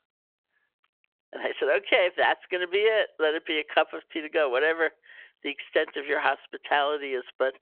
And I said, Okay, if that's going to be it, let it be a cup of tea to go, whatever the extent of your hospitality is. But